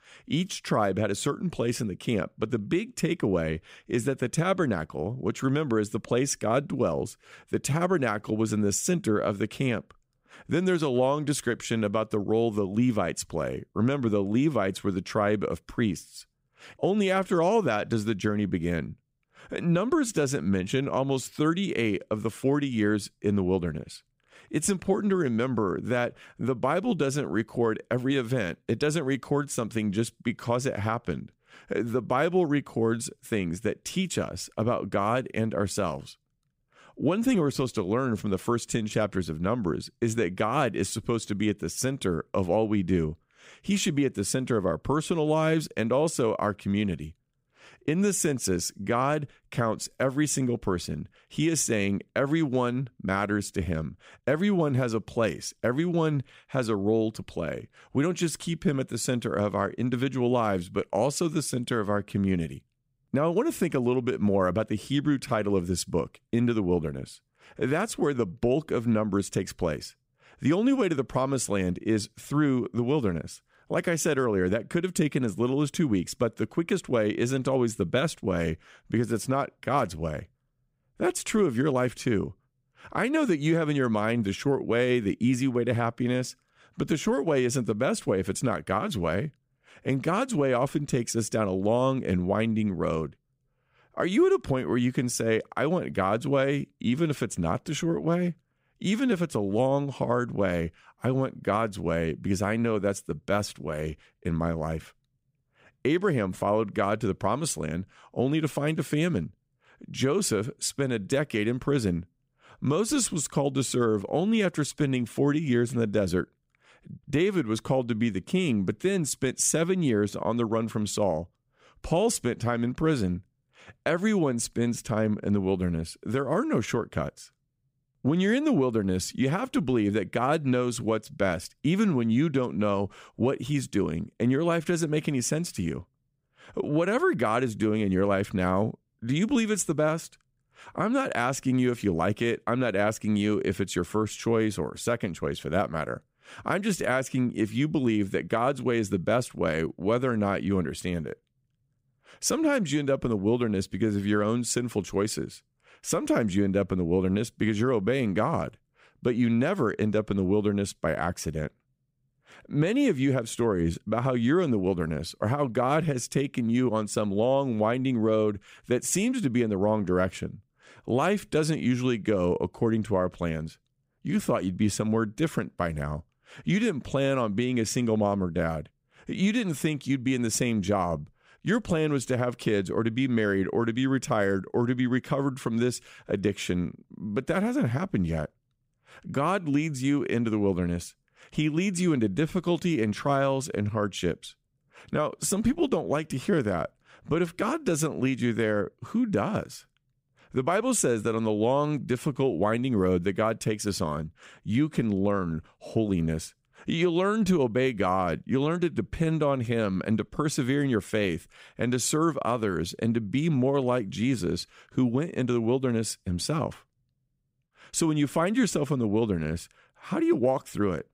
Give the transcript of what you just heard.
Each tribe had a certain place in the camp, but the big takeaway is that the tabernacle, which remember is the place God dwells, the tabernacle was in the center of the camp. Then there's a long description about the role the Levites play. Remember, the Levites were the tribe of priests. Only after all that does the journey begin. Numbers doesn't mention almost 38 of the 40 years in the wilderness. It's important to remember that the Bible doesn't record every event, it doesn't record something just because it happened. The Bible records things that teach us about God and ourselves. One thing we're supposed to learn from the first 10 chapters of Numbers is that God is supposed to be at the center of all we do. He should be at the center of our personal lives and also our community. In the census, God counts every single person. He is saying everyone matters to him. Everyone has a place, everyone has a role to play. We don't just keep him at the center of our individual lives, but also the center of our community. Now, I want to think a little bit more about the Hebrew title of this book, Into the Wilderness. That's where the bulk of numbers takes place. The only way to the promised land is through the wilderness. Like I said earlier, that could have taken as little as two weeks, but the quickest way isn't always the best way because it's not God's way. That's true of your life, too. I know that you have in your mind the short way, the easy way to happiness, but the short way isn't the best way if it's not God's way. And God's way often takes us down a long and winding road. Are you at a point where you can say, I want God's way, even if it's not the short way? Even if it's a long, hard way, I want God's way because I know that's the best way in my life. Abraham followed God to the Promised Land only to find a famine. Joseph spent a decade in prison. Moses was called to serve only after spending 40 years in the desert. David was called to be the king, but then spent seven years on the run from Saul. Paul spent time in prison. Everyone spends time in the wilderness. There are no shortcuts. When you're in the wilderness, you have to believe that God knows what's best, even when you don't know what He's doing and your life doesn't make any sense to you. Whatever God is doing in your life now, do you believe it's the best? I'm not asking you if you like it, I'm not asking you if it's your first choice or second choice for that matter. I'm just asking if you believe that God's way is the best way, whether or not you understand it. Sometimes you end up in the wilderness because of your own sinful choices. Sometimes you end up in the wilderness because you're obeying God. But you never end up in the wilderness by accident. Many of you have stories about how you're in the wilderness or how God has taken you on some long, winding road that seems to be in the wrong direction. Life doesn't usually go according to our plans. You thought you'd be somewhere different by now. You didn't plan on being a single mom or dad. You didn't think you'd be in the same job. Your plan was to have kids or to be married or to be retired or to be recovered from this addiction, but that hasn't happened yet. God leads you into the wilderness, He leads you into difficulty and trials and hardships. Now, some people don't like to hear that, but if God doesn't lead you there, who does? The Bible says that on the long, difficult, winding road that God takes us on, you can learn holiness. You learn to obey God. You learn to depend on Him and to persevere in your faith and to serve others and to be more like Jesus who went into the wilderness Himself. So, when you find yourself in the wilderness, how do you walk through it?